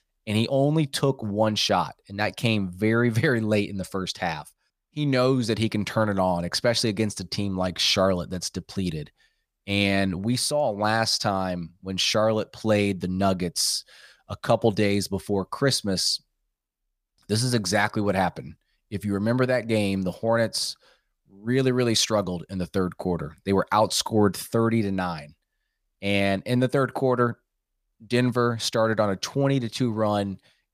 And he only took one shot, and that came very, very late in the first half. He knows that he can turn it on, especially against a team like Charlotte that's depleted. And we saw last time when Charlotte played the Nuggets a couple days before Christmas. This is exactly what happened. If you remember that game, the Hornets really, really struggled in the third quarter. They were outscored 30 to nine. And in the third quarter, Denver started on a twenty-to-two run,